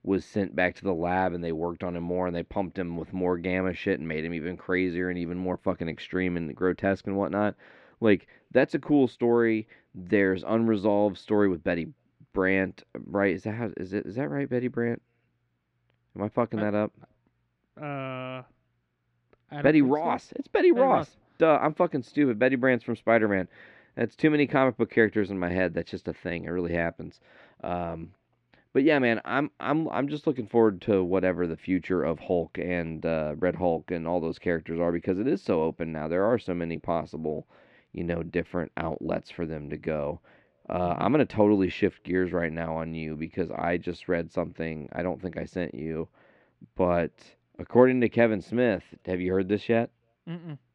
was sent back to the lab and they worked on him more and they pumped him with more gamma shit and made him even crazier and even more fucking extreme and grotesque and whatnot. Like that's a cool story. There's unresolved story with Betty Brant, right? Is, that how, is it is that right, Betty Brant? am i fucking that up uh betty ross. So. Betty, betty ross it's betty ross duh i'm fucking stupid betty Brand's from spider-man that's too many comic book characters in my head that's just a thing it really happens um but yeah man i'm i'm i'm just looking forward to whatever the future of hulk and uh, red hulk and all those characters are because it is so open now there are so many possible you know different outlets for them to go uh, i'm gonna totally shift gears right now on you because i just read something i don't think i sent you but according to kevin smith have you heard this yet Mm-mm.